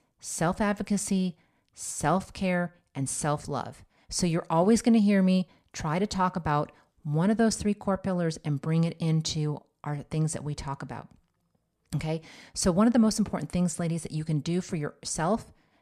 self advocacy, self care, and self love. So you're always gonna hear me try to talk about one of those three core pillars and bring it into our things that we talk about. Okay, so one of the most important things, ladies, that you can do for yourself